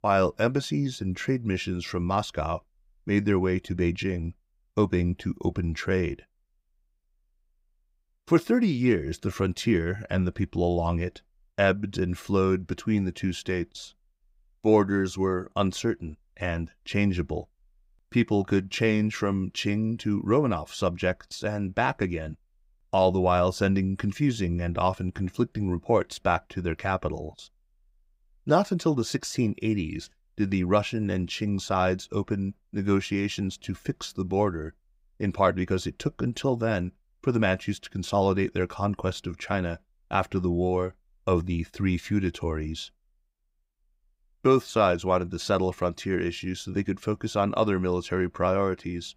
While embassies and trade missions from Moscow made their way to Beijing, hoping to open trade. For thirty years, the frontier and the people along it ebbed and flowed between the two states. Borders were uncertain and changeable. People could change from Qing to Romanov subjects and back again, all the while sending confusing and often conflicting reports back to their capitals. Not until the 1680s did the Russian and Qing sides open negotiations to fix the border, in part because it took until then for the Manchus to consolidate their conquest of China after the War of the Three Feudatories. Both sides wanted to settle frontier issues so they could focus on other military priorities.